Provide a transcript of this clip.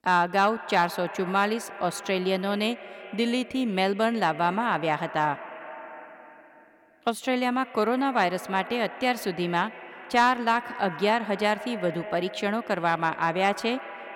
આ અગાઉ ચારસો ચુમ્માલીસ ઓસ્ટ્રેલિયનોને દિલ્હીથી મેલબર્ન લાવવામાં આવ્યા હતા ઓસ્ટ્રેલિયામાં કોરોના વાયરસ માટે અત્યાર સુધીમાં ચાર લાખ અગિયાર હજારથી વધુ પરીક્ષણો કરવામાં આવ્યા છે